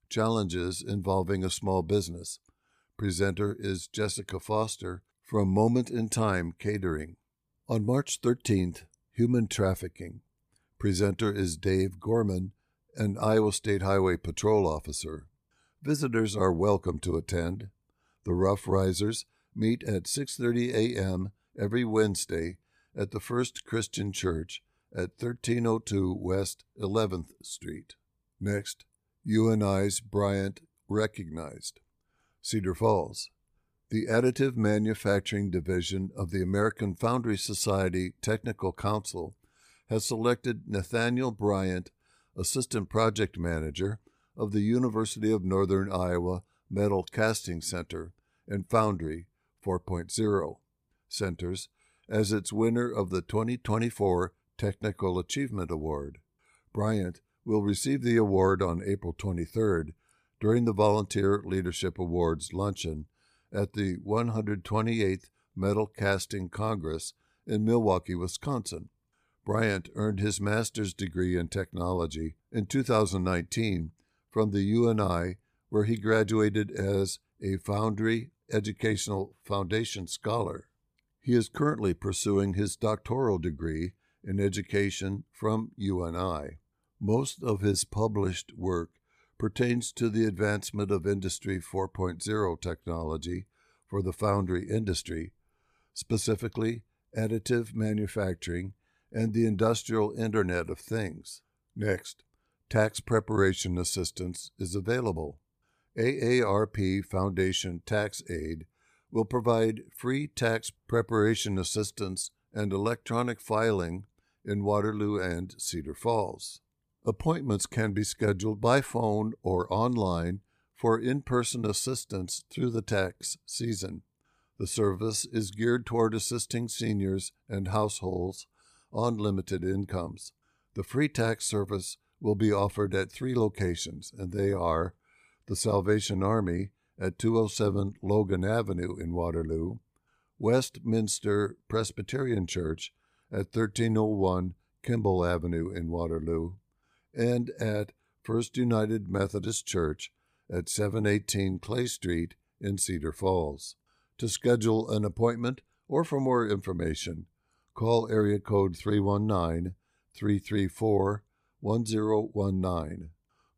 Challenges Involving a Small Business. Presenter is Jessica Foster from Moment in Time Catering. On March 13th, Human Trafficking. Presenter is Dave Gorman, an Iowa State Highway Patrol officer. Visitors are welcome to attend. The Rough Risers meet at 6:30 a.m. every Wednesday at the First Christian Church at 1302 West Eleventh Street. Next, U.N.I.S. Bryant recognized Cedar Falls. The Additive Manufacturing Division of the American Foundry Society Technical Council has selected Nathaniel Bryant, Assistant Project Manager. Of the University of Northern Iowa Metal Casting Center and Foundry 4.0 centers as its winner of the 2024 Technical Achievement Award. Bryant will receive the award on April 23rd during the Volunteer Leadership Awards luncheon at the 128th Metal Casting Congress in Milwaukee, Wisconsin. Bryant earned his master's degree in technology in 2019. From the UNI, where he graduated as a Foundry Educational Foundation Scholar. He is currently pursuing his doctoral degree in education from UNI. Most of his published work pertains to the advancement of Industry 4.0 technology for the foundry industry, specifically additive manufacturing and the industrial Internet of Things. Next, Tax preparation assistance is available. AARP Foundation Tax Aid will provide free tax preparation assistance and electronic filing in Waterloo and Cedar Falls. Appointments can be scheduled by phone or online for in person assistance through the tax season. The service is geared toward assisting seniors and households on limited incomes. The free tax service. Will be offered at three locations, and they are the Salvation Army at 207 Logan Avenue in Waterloo, Westminster Presbyterian Church at 1301 Kimball Avenue in Waterloo, and at First United Methodist Church at 718 Clay Street in Cedar Falls. To schedule an appointment or for more information, call area code 319 334.